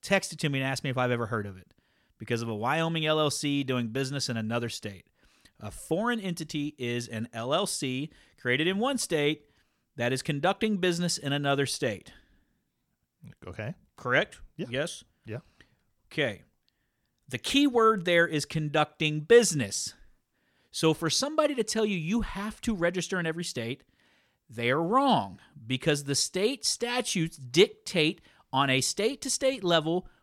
text it to me, and ask me if I've ever heard of it because of a Wyoming LLC doing business in another state. A foreign entity is an LLC created in one state that is conducting business in another state. Okay. Correct? Yeah. Yes. Yeah. Okay. The key word there is conducting business. So, for somebody to tell you you have to register in every state, they are wrong because the state statutes dictate on a state to state level